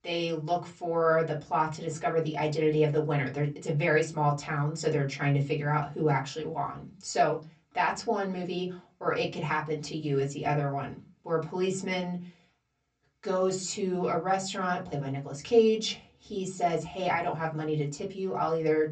they look for the plot to discover the identity of the winner. They're, it's a very small town, so they're trying to figure out who actually won. So that's one movie. Or it could happen to you. It's the other one where a policeman goes to a restaurant played by Nicolas Cage. He says, Hey, I don't have money to tip you. I'll either